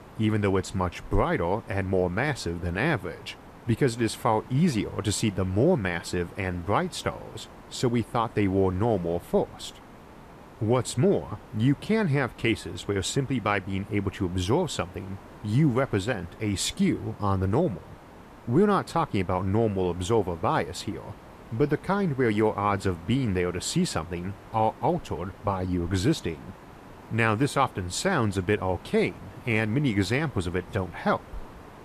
even though it's much brighter and more massive than average, because it is far easier to see the more massive and bright stars. So, we thought they were normal first. What's more, you can have cases where simply by being able to observe something, you represent a skew on the normal. We're not talking about normal observer bias here, but the kind where your odds of being there to see something are altered by you existing. Now, this often sounds a bit arcane, and many examples of it don't help,